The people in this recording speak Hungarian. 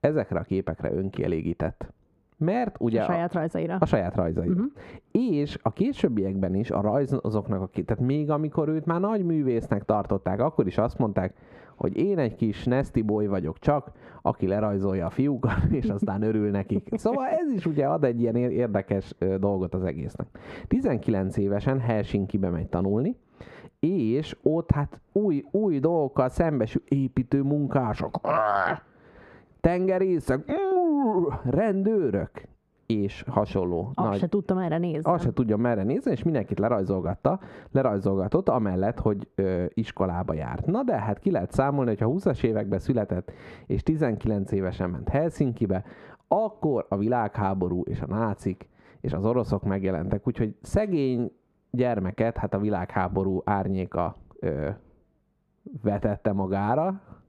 ezekre a képekre önkielégített mert ugye. A saját rajzaira. A, a saját rajzaira. Uh-huh. És a későbbiekben is a rajzoknak, akik, tehát még amikor őt már nagy művésznek tartották, akkor is azt mondták, hogy én egy kis Neszti boly vagyok csak, aki lerajzolja a fiúkat, és aztán örül nekik. Szóval ez is ugye ad egy ilyen érdekes dolgot az egésznek. 19 évesen Helsinkibe megy tanulni, és ott hát új-új dolgokkal szembesül építő munkások. Tengerészek rendőrök, és hasonló. Azt se tudtam erre nézni. Azt se tudjam erre nézni, és mindenkit lerajzolgatta, lerajzolgatott amellett, hogy ö, iskolába járt. Na de hát ki lehet számolni, hogy ha 20-as években született, és 19 évesen ment Helsinkibe, akkor a világháború és a nácik, és az oroszok megjelentek. Úgyhogy szegény gyermeket hát a világháború árnyéka ö, vetette magára